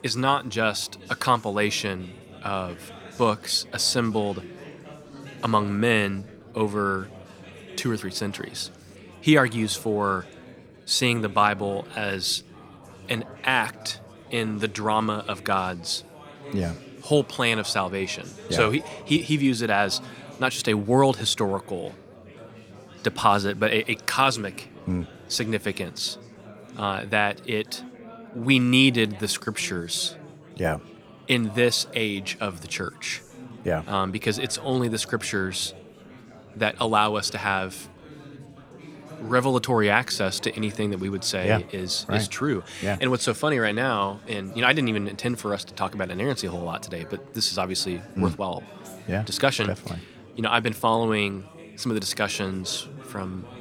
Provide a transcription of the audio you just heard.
is not just a compilation of books assembled among men over two or three centuries. He argues for seeing the Bible as an act in the drama of God's yeah. whole plan of salvation. Yeah. So he, he he views it as not just a world historical deposit, but a, a cosmic mm. significance uh, that it. We needed the scriptures, yeah. in this age of the church, yeah, um, because it's only the scriptures that allow us to have revelatory access to anything that we would say yeah. is right. is true. Yeah. And what's so funny right now, and you know, I didn't even intend for us to talk about inerrancy a whole lot today, but this is obviously mm. worthwhile yeah. discussion. Definitely. you know, I've been following some of the discussions from